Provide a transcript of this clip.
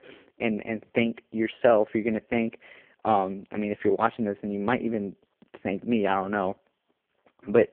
and and thank yourself. You're gonna think, um, I mean, if you're watching this and you might even thank me. I don't know but